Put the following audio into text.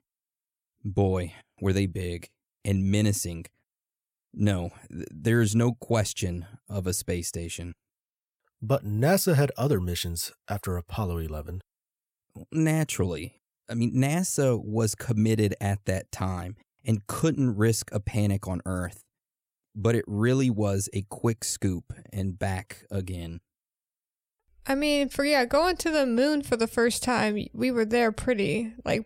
Boy, were they big and menacing. No, th- there's no question of a space station. But NASA had other missions after Apollo 11. Naturally. I mean, NASA was committed at that time and couldn't risk a panic on Earth. But it really was a quick scoop and back again. I mean, for yeah, going to the moon for the first time—we were there, pretty